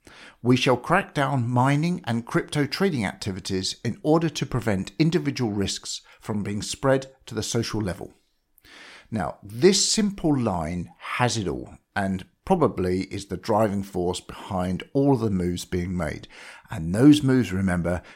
We shall crack down mining and crypto trading activities in order to prevent individual risks from being spread to the social level. Now, this simple line has it all and probably is the driving force behind all the moves being made. And those moves, remember,